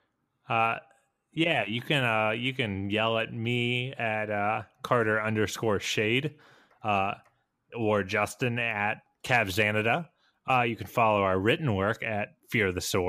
Uh, yeah, you can uh you can yell at me at uh, Carter underscore shade uh, or Justin at Cavzanada. Uh you can follow our written work at